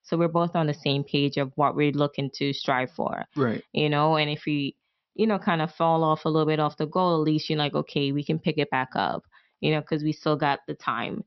so we're both on the same page of what we're looking to strive for. Right. You know, and if we, you know, kind of fall off a little bit off the goal, at least you're like, okay, we can pick it back up. You know, because we still got the time.